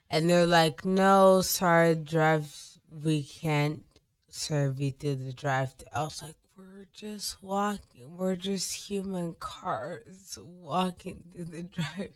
And they're like, no, sorry, drive-thru. we can't serve you through the drive I was like, we're just walking. We're just human cars walking through the